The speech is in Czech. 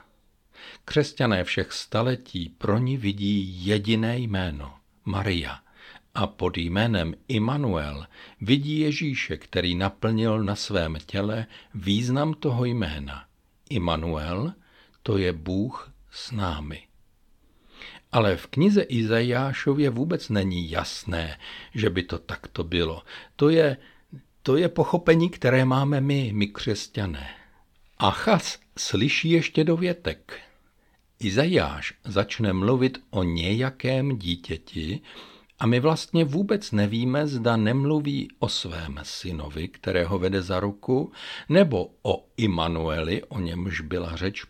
Křesťané všech staletí pro ní vidí jediné jméno. Maria. A pod jménem Immanuel vidí Ježíše, který naplnil na svém těle význam toho jména. Immanuel, to je Bůh s námi. Ale v knize Izajášově vůbec není jasné, že by to takto bylo. To je, to je pochopení, které máme my, my křesťané. Achaz slyší ještě do větek. Izajáš začne mluvit o nějakém dítěti, a my vlastně vůbec nevíme, zda nemluví o svém synovi, kterého vede za ruku, nebo o Immanueli, o němž byla řeč